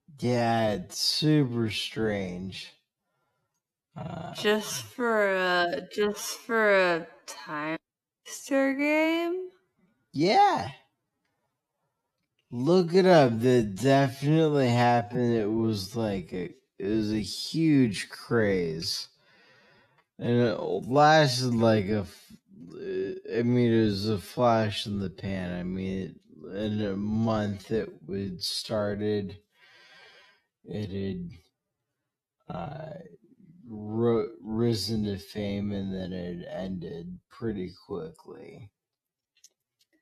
yeah it's super strange uh, just for a just for a time their game yeah look it up that definitely happened it was like a, it was a huge craze and it lasted like a i mean it was a flash in the pan i mean it, in a month it would started it had uh, risen to fame and then it ended pretty quickly